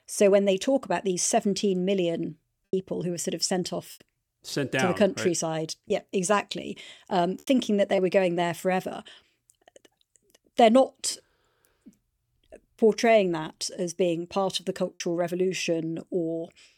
so when they talk about these 17 million people who were sort of sent off sent down, to the countryside, right. yeah, exactly, um, thinking that they were going there forever, they're not. Portraying that as being part of the Cultural Revolution, or